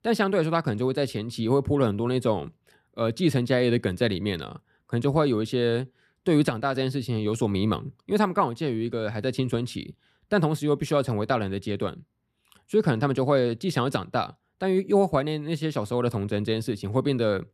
但相对来说，他可能就会在前期会铺了很多那种呃继承家业的梗在里面呢、啊，可能就会有一些对于长大这件事情有所迷茫，因为他们刚好介于一个还在青春期，但同时又必须要成为大人的阶段，所以可能他们就会既想要长大，但又又会怀念那些小时候的童真这件事情，会变得